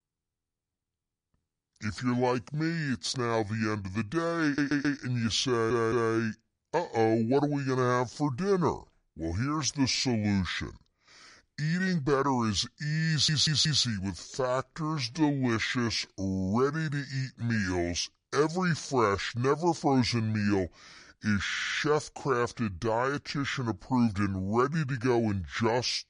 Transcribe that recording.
If you're like me, it's now the end of the day, and you say, Uh oh, what are we going to have for dinner? Well, here's the solution. Eating better is easy with Factors Delicious, ready to eat meals. Every fresh, never frozen meal is chef crafted, dietitian approved, and ready to go in just